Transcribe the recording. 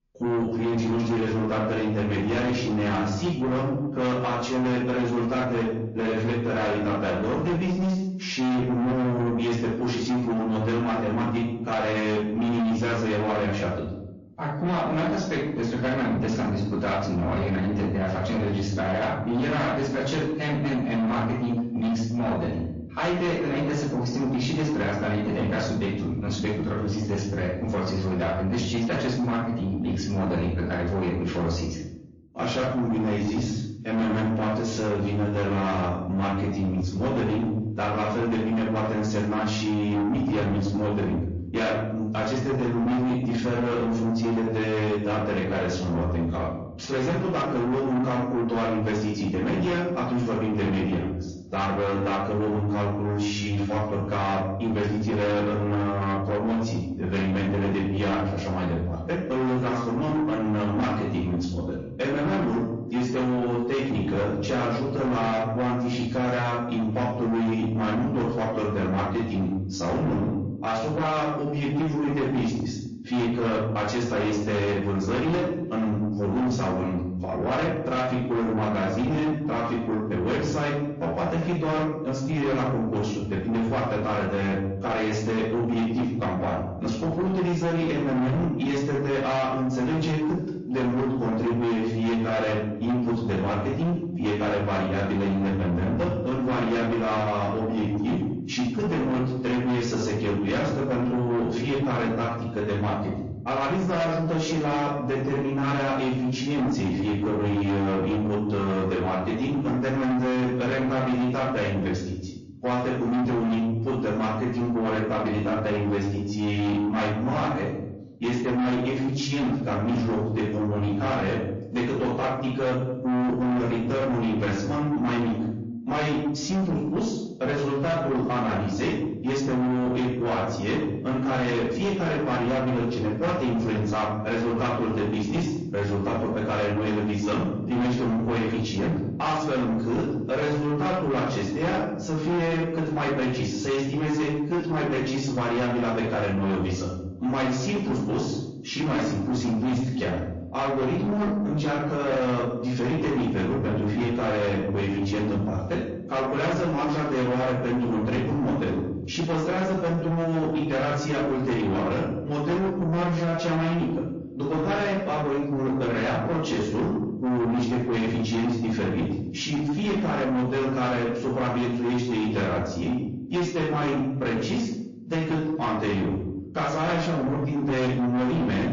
cu clienții noștri rezultatele intermediare și ne asigurăm că acele rezultate le reflectă realitatea lor de business și nu este pur și simplu un model matematic care minimizează eroarea și atât. Acum, un alt aspect despre care mi-am amintesc că am discutat noi înainte de a face înregistrarea era despre acel MMM Marketing Mix Modeling. Haide, înainte să povestim un pic și despre asta, înainte de a intra subiectul, în subiectul propriu zis despre cum folosiți voi datele. Deci, ce este acest Marketing Mix Modeling pe care voi îl folosiți? Așa cum bine ai zis, MMM poate să vină de la marketing mix modeling, dar la fel de bine poate însemna și media mix modeling. Iar aceste denumiri diferă în funcțiile de datele care sunt luate în calcul. Spre exemplu, dacă luăm în calcul doar investiții de media, atunci vorbim de media mix. Dar dacă luăm în calcul și factori ca investițiile în promoții, evenimentele de PR și așa mai departe, îl transformăm în marketing mix modeling. MMM-ul este o tehnică ce ajută la cuantificarea impactului mai multor factori de marketing sau nu asupra obiectivului de business. Fie că acesta este vânzările în volum sau în valoare, traficul în magazine, traficul pe website sau poate fi doar înscrierea la concursuri. Depinde foarte tare de care este obiectiv campanii. Scopul utilizării MMM este de a înțelege cât de mult contribuie fiecare input de marketing, fiecare variabilă independentă, în variabila obiectiv și cât de mult trebuie să se cheltuiască pentru fiecare tactică de marketing. Analiza ajută și la determinarea eficienței fiecărui input de marketing în termen de rentabilitatea investiției. Cu alte cuvinte, un input de marketing cu o rentabilitate a investiției mai mare este mai eficient ca mijloc de comunicare decât o tactică cu un return on investment mai mic. Mai simplu spus, rezultatul analizei este o ecuație în care fiecare variabilă ce ne poate influența rezultatul de business, rezultatul pe care noi îl vizăm, primește un coeficient, astfel încât rezultatul acesteia să fie cât mai precis, să estimeze cât mai precis variabila pe care noi o vizăm. Mai simplu spus și mai simplu simplist chiar, algoritmul încearcă diferite niveluri pentru fiecare coeficient în parte, calculează marja de eroare pentru întregul model, și păstrează pentru iterația ulterioară modelul cu marja cea mai mică. După care algoritmul rea procesul cu niște coeficienți diferiți și fiecare model care supraviețuiește iterației este mai precis decât anterior. Ca să ai așa un ordin de mărime